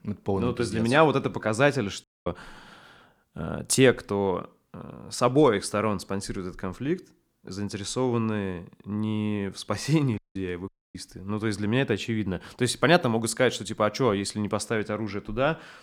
это ну, то есть, для меня вот это показатель, что э, те, кто э, с обоих сторон спонсирует этот конфликт, заинтересованы не в спасении людей, а в их убийстве. Ну, то есть, для меня это очевидно. То есть, понятно, могут сказать, что, типа, а что, если не поставить оружие туда,